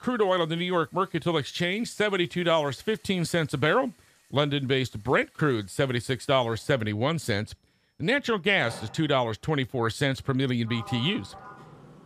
oil on the new york mercantile exchange $72.15 a barrel london-based brent crude $76.71 natural gas is $2.24 per million btus